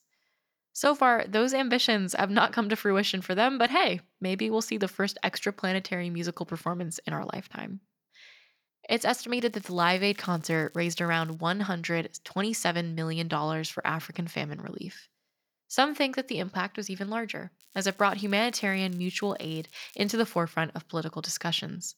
So far, those ambitions have not come to fruition for them, but hey, maybe we'll see the first extraplanetary musical performance in our lifetime. It's estimated that the Live Aid concert raised around 127 million dollars for African famine relief. Some think that the impact was even larger as it brought humanitarian mutual aid into the forefront of political discussions.